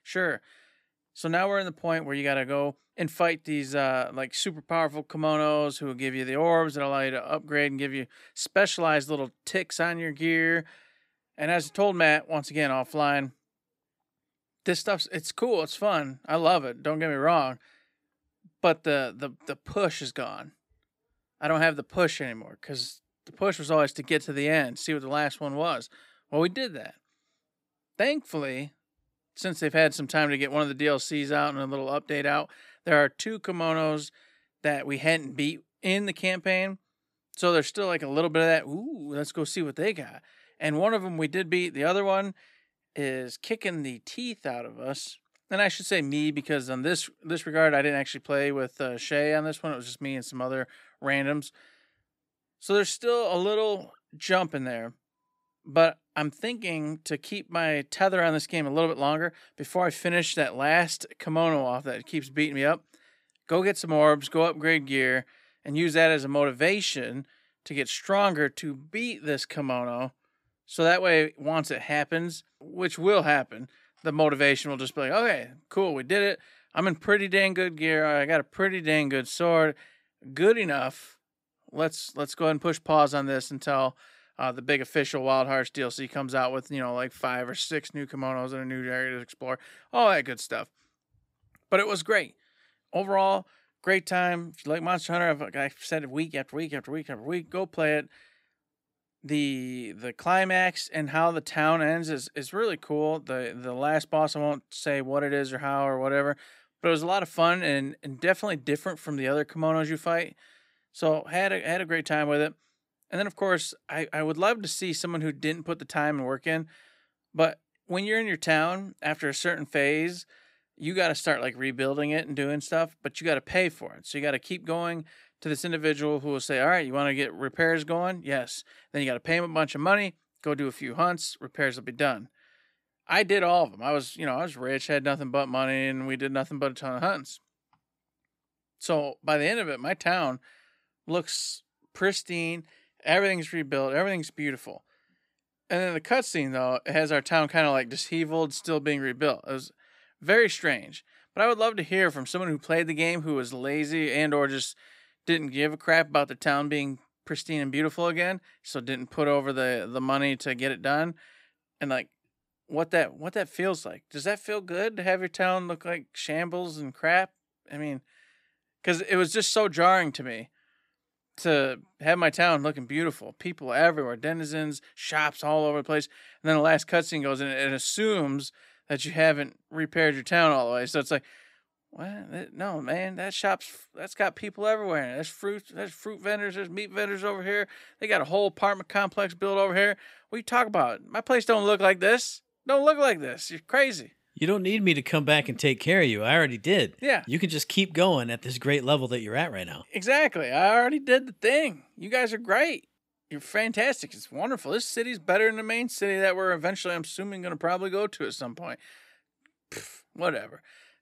Sure. So now we're in the point where you got to go and fight these uh, like super powerful kimonos who will give you the orbs that allow you to upgrade and give you specialized little ticks on your gear. And as I told Matt once again offline, this stuff's it's cool, it's fun, I love it. Don't get me wrong, but the the the push is gone. I don't have the push anymore because the push was always to get to the end, see what the last one was. Well, we did that. Thankfully since they've had some time to get one of the DLCs out and a little update out there are two kimonos that we hadn't beat in the campaign so there's still like a little bit of that ooh let's go see what they got and one of them we did beat the other one is kicking the teeth out of us and i should say me because on this this regard i didn't actually play with uh, shay on this one it was just me and some other randoms so there's still a little jump in there but i'm thinking to keep my tether on this game a little bit longer before i finish that last kimono off that keeps beating me up go get some orbs go upgrade gear and use that as a motivation to get stronger to beat this kimono so that way once it happens which will happen the motivation will just be like, okay cool we did it i'm in pretty dang good gear i got a pretty dang good sword good enough let's let's go ahead and push pause on this until uh, the big official Wild Hearts DLC comes out with you know like five or six new kimonos and a new area to explore, all that good stuff. But it was great. Overall, great time. If you like Monster Hunter, I've like i said it week after week after week after week, go play it. The the climax and how the town ends is, is really cool. The the last boss, I won't say what it is or how or whatever, but it was a lot of fun and and definitely different from the other kimonos you fight. So had a had a great time with it and then, of course, I, I would love to see someone who didn't put the time and work in. but when you're in your town, after a certain phase, you got to start like rebuilding it and doing stuff. but you got to pay for it. so you got to keep going to this individual who will say, all right, you want to get repairs going? yes? then you got to pay him a bunch of money. go do a few hunts. repairs will be done. i did all of them. i was, you know, i was rich, had nothing but money, and we did nothing but a ton of hunts. so by the end of it, my town looks pristine. Everything's rebuilt. Everything's beautiful. And then the cutscene though has our town kind of like disheveled, still being rebuilt. It was very strange. But I would love to hear from someone who played the game who was lazy and/or just didn't give a crap about the town being pristine and beautiful again, so didn't put over the the money to get it done. And like, what that what that feels like? Does that feel good to have your town look like shambles and crap? I mean, because it was just so jarring to me to have my town looking beautiful people everywhere denizens shops all over the place and then the last cutscene goes in and it assumes that you haven't repaired your town all the way so it's like what well, no man that shop's that's got people everywhere there's fruit there's fruit vendors there's meat vendors over here they got a whole apartment complex built over here we talk about my place don't look like this don't look like this you're crazy you don't need me to come back and take care of you. I already did. Yeah, you can just keep going at this great level that you're at right now. Exactly. I already did the thing. You guys are great. You're fantastic. It's wonderful. This city's better than the main city that we're eventually, I'm assuming, going to probably go to at some point. Pff, whatever.